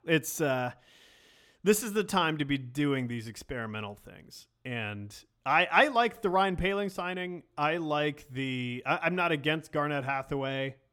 it's uh this is the time to be doing these experimental things and I, I like the ryan paling signing i like the I, i'm not against garnett hathaway